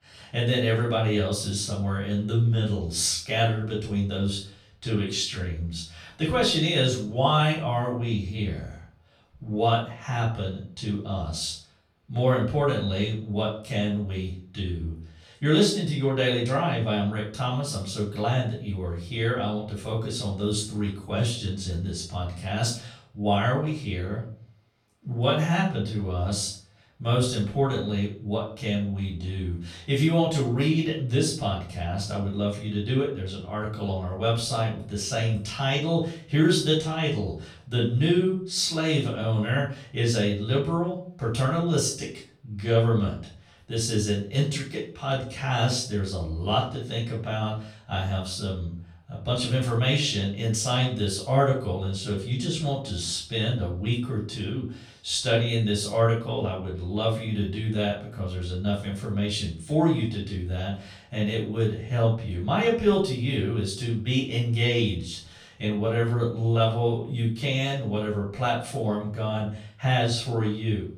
And then everybody else is somewhere in the middle, scattered between those two extremes. The question is why are we here? What happened to us? More importantly, what can we do? You're listening to your daily drive. I am Rick Thomas. I'm so glad that you are here. I want to focus on those three questions in this podcast: Why are we here? What happened to us? Most importantly, what can we do? If you want to read this podcast, I would love for you to do it. There's an article on our website with the same title. Here's the title: "The New Slave Owner Is a Liberal." Paternalistic government. This is an intricate podcast. There's a lot to think about. I have some. A bunch of information inside this article. And so, if you just want to spend a week or two studying this article, I would love for you to do that because there's enough information for you to do that and it would help you. My appeal to you is to be engaged in whatever level you can, whatever platform God has for you.